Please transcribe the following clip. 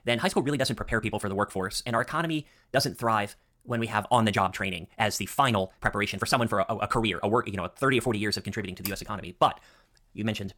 then high school really doesn't prepare people for the workforce and our economy doesn't thrive when we have on-the-job training as the final Preparation for someone for a, a, a career, a work, you know, a thirty or forty years of contributing to the U.S. economy. But you mentioned,